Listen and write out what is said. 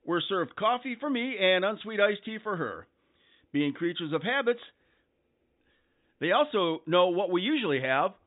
we're served coffee for me and unsweet iced tea for her. Being creatures of habits, they also know what we usually have